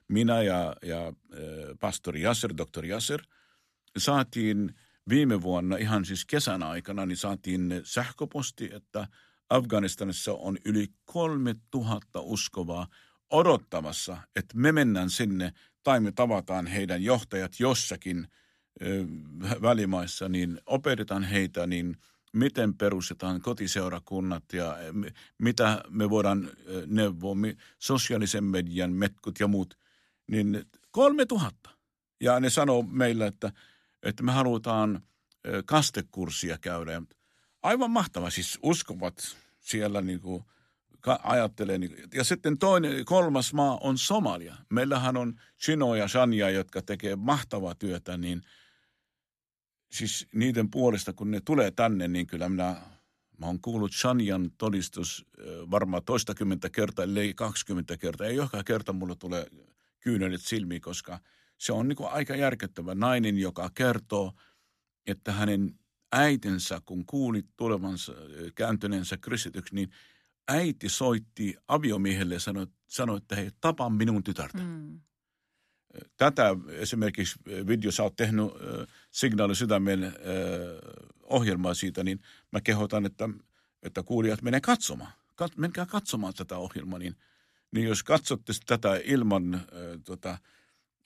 minä ja, ja äh, pastori Yasser, dr. Yasser, saatiin viime vuonna, ihan siis kesän aikana, niin saatiin sähköposti, että Afganistanissa on yli kolme tuhatta uskovaa odottamassa, että me mennään sinne tai me tavataan heidän johtajat jossakin välimaissa, niin opetetaan heitä, niin miten perustetaan kotiseurakunnat ja mitä me voidaan neuvoa, me sosiaalisen median metkut ja muut, niin kolme ja ne sanoo meillä, että, että me halutaan kastekurssia käydä Aivan mahtavaa, siis uskovat siellä niin ka- ajattelee. Ja sitten toinen, kolmas maa on Somalia. Meillähän on Shino ja Shanja, jotka tekee mahtavaa työtä, niin siis niiden puolesta, kun ne tulee tänne, niin kyllä minä olen kuullut Shanjan todistus varmaan toistakymmentä kertaa, leikki 20 kertaa. Ei joka kerta minulle tulee kyynelit silmiin, koska se on niinku aika järkettävä nainen, joka kertoo, että hänen Äitinsä, kun kuulit tulevansa kääntyneensä kristityksi, niin äiti soitti aviomiehelle ja sanoi, sanoi että hei, tapa minun tytärtä. Mm. Tätä esimerkiksi video, sä oot tehnyt äh, signaalisydämen äh, ohjelmaa siitä, niin mä kehotan, että, että kuulijat mene katsomaan. Kat, menkää katsomaan tätä ohjelmaa, niin, niin jos katsotte tätä ilman äh, tota,